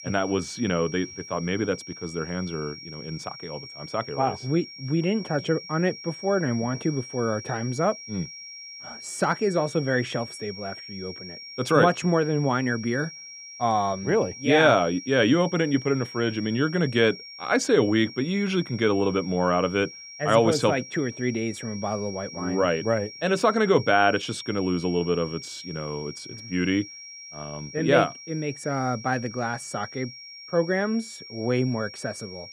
and that was you know they, they thought maybe that's because their hands are you know in sake all the time sake wow. we we didn't touch on it before and I want to before our time's up mm. sake is also very shelf stable after you open it that's right much more than wine or beer um really yeah. yeah yeah you open it and you put it in the fridge i mean you're gonna get i say a week but you usually can get a little bit more out of it As i always to like two or three days from a bottle of white wine right right and it's not gonna go bad it's just gonna lose a little bit of its you know it's it's beauty um it make, yeah it makes uh by the glass sake programs way more accessible